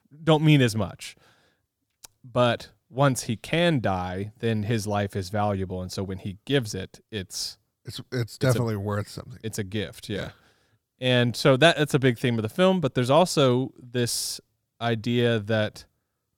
Don't mean as much. But once he can die, then his life is valuable and so when he gives it it's it's it's, it's definitely a, worth something. It's a gift, yeah. And so that that's a big theme of the film, but there's also this idea that